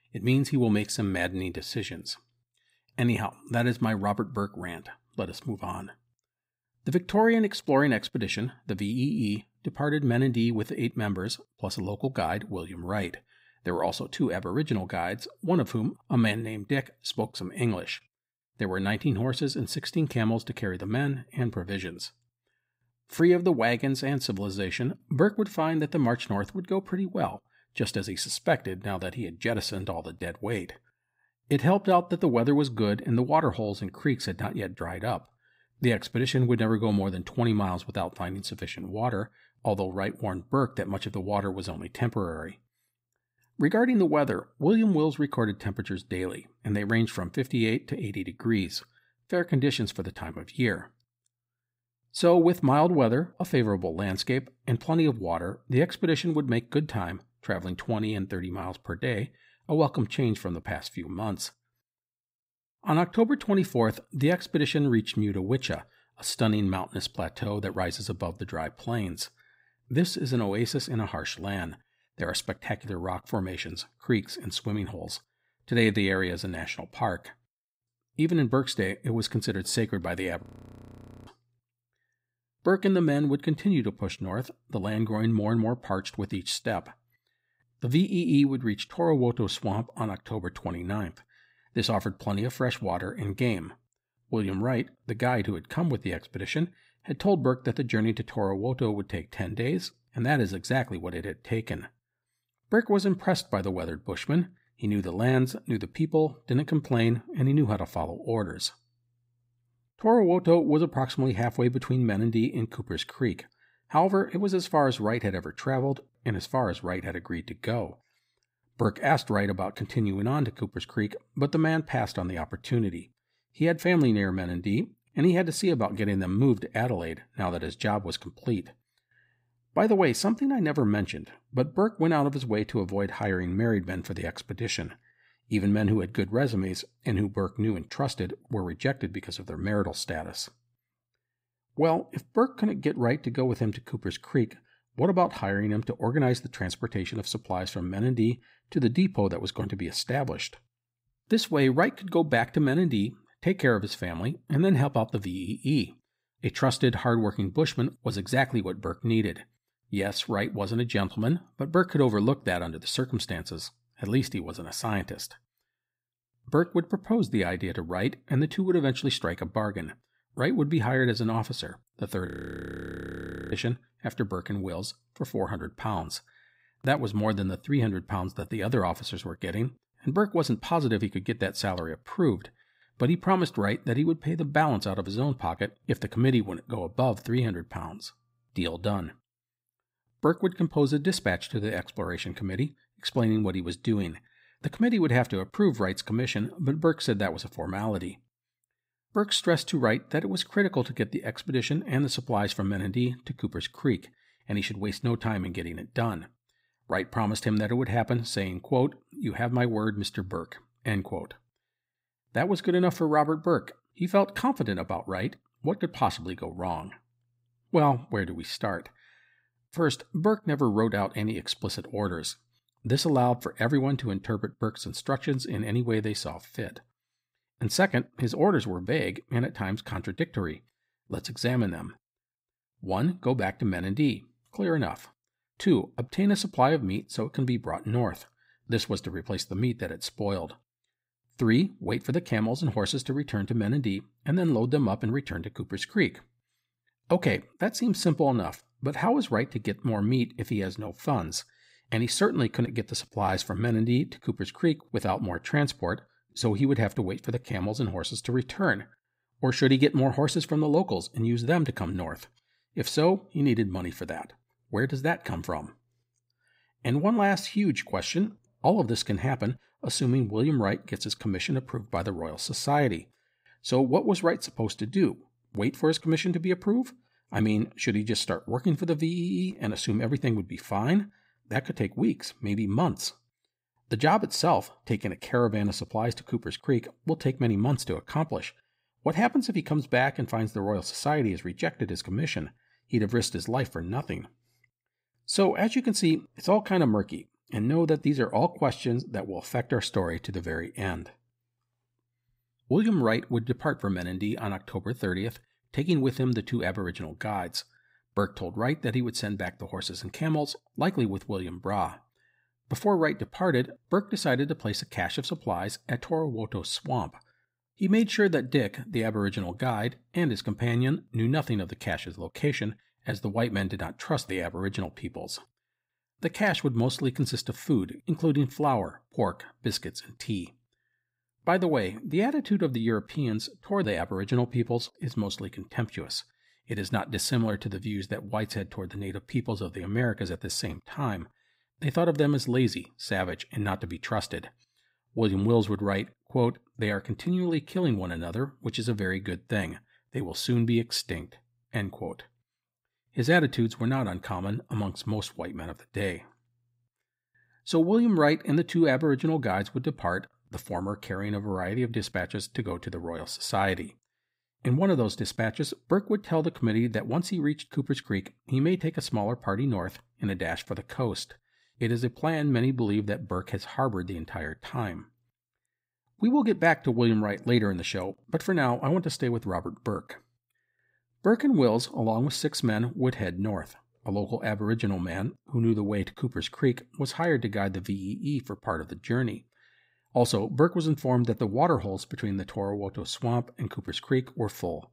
It means he will make some maddening decisions. Anyhow, that is my Robert Burke rant. Let us move on. The Victorian Exploring Expedition, the V.E.E., departed Menindee with eight members plus a local guide, William Wright there were also two aboriginal guides, one of whom, a man named dick, spoke some english. there were nineteen horses and sixteen camels to carry the men and provisions. free of the wagons and civilization, burke would find that the march north would go pretty well, just as he suspected now that he had jettisoned all the dead weight. it helped out that the weather was good and the water holes and creeks had not yet dried up. the expedition would never go more than twenty miles without finding sufficient water, although wright warned burke that much of the water was only temporary regarding the weather, william wills recorded temperatures daily, and they ranged from 58 to 80 degrees, fair conditions for the time of year. so with mild weather, a favorable landscape, and plenty of water, the expedition would make good time, traveling 20 and 30 miles per day, a welcome change from the past few months. on october 24th, the expedition reached mutewitcha, a stunning mountainous plateau that rises above the dry plains. this is an oasis in a harsh land. There are spectacular rock formations, creeks, and swimming holes. Today, the area is a national park. Even in Burke's day, it was considered sacred by the Aboriginal Burke and the men would continue to push north; the land growing more and more parched with each step. The V.E.E. would reach Woto Swamp on October 29th. This offered plenty of fresh water and game. William Wright, the guide who had come with the expedition, had told Burke that the journey to Torowoto would take ten days, and that is exactly what it had taken. Burke was impressed by the weathered Bushman. He knew the lands, knew the people, didn't complain, and he knew how to follow orders. Torowoto was approximately halfway between Menindee and Cooper's Creek. However, it was as far as Wright had ever travelled, and as far as Wright had agreed to go. Burke asked Wright about continuing on to Cooper's Creek, but the man passed on the opportunity. He had family near Menindee, and he had to see about getting them moved to Adelaide now that his job was complete. By the way, something I never mentioned, but Burke went out of his way to avoid hiring married men for the expedition. Even men who had good resumes and who Burke knew and trusted were rejected because of their marital status. Well, if Burke couldn't get Wright to go with him to Cooper's Creek, what about hiring him to organize the transportation of supplies from Menendee to the depot that was going to be established? This way, Wright could go back to Menendee, take care of his family, and then help out the VEE. A trusted, hard-working bushman was exactly what Burke needed. Yes, Wright wasn't a gentleman, but Burke could overlook that under the circumstances. At least he wasn't a scientist. Burke would propose the idea to Wright, and the two would eventually strike a bargain. Wright would be hired as an officer, the third expedition, after Burke and Wills, for 400 pounds. That was more than the 300 pounds that the other officers were getting, and Burke wasn't positive he could get that salary approved. But he promised Wright that he would pay the balance out of his own pocket if the committee wouldn't go above 300 pounds. Deal done burke would compose a dispatch to the exploration committee explaining what he was doing. the committee would have to approve wright's commission, but burke said that was a formality. burke stressed to wright that it was critical to get the expedition and the supplies from menindee to cooper's creek, and he should waste no time in getting it done. wright promised him that it would happen, saying, quote, "you have my word, mr. burke." End quote. that was good enough for robert burke. he felt confident about wright. what could possibly go wrong? "well, where do we start?" first, burke never wrote out any explicit orders. this allowed for everyone to interpret burke's instructions in any way they saw fit. and second, his orders were vague and at times contradictory. let's examine them: 1. go back to menindee. clear enough. 2. obtain a supply of meat so it can be brought north. this was to replace the meat that had spoiled. 3. wait for the camels and horses to return to menindee and then load them up and return to cooper's creek. okay, that seems simple enough. But how is Wright to get more meat if he has no funds? And he certainly couldn't get the supplies from Menindee to Cooper's Creek without more transport, so he would have to wait for the camels and horses to return. Or should he get more horses from the locals and use them to come north? If so, he needed money for that. Where does that come from? And one last huge question all of this can happen, assuming William Wright gets his commission approved by the Royal Society. So what was Wright supposed to do? Wait for his commission to be approved? I mean, should he just start working for the V.E.E. and assume everything would be fine? That could take weeks, maybe months. The job itself, taking a caravan of supplies to Cooper's Creek, will take many months to accomplish. What happens if he comes back and finds the Royal Society has rejected his commission? He'd have risked his life for nothing. So, as you can see, it's all kind of murky. And know that these are all questions that will affect our story to the very end. William Wright would depart for Menindee on October 30th. Taking with him the two Aboriginal guides. Burke told Wright that he would send back the horses and camels, likely with William Bra. Before Wright departed, Burke decided to place a cache of supplies at Torowoto Swamp. He made sure that Dick, the Aboriginal guide, and his companion, knew nothing of the cache's location, as the white men did not trust the Aboriginal peoples. The cache would mostly consist of food, including flour, pork, biscuits, and tea. By the way, the attitude of the Europeans toward the Aboriginal peoples is mostly contemptuous. It is not dissimilar to the views that whites had toward the native peoples of the Americas at the same time. They thought of them as lazy, savage, and not to be trusted. William Wills would write, quote, They are continually killing one another, which is a very good thing. They will soon be extinct. End quote. His attitudes were not uncommon amongst most white men of the day. So William Wright and the two Aboriginal guides would depart. The former carrying a variety of dispatches to go to the Royal Society. In one of those dispatches, Burke would tell the committee that once he reached Cooper's Creek, he may take a smaller party north in a dash for the coast. It is a plan many believe that Burke has harbored the entire time. We will get back to William Wright later in the show, but for now, I want to stay with Robert Burke. Burke and Wills, along with six men, would head north. A local Aboriginal man who knew the way to Cooper's Creek was hired to guide the VEE for part of the journey. Also, Burke was informed that the waterholes between the Torowoto Swamp and Cooper's Creek were full.